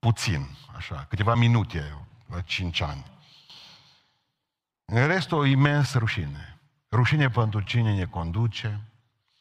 puțin, așa, câteva minute, eu la 5 ani. În rest, o imensă rușine. Rușine pentru cine ne conduce,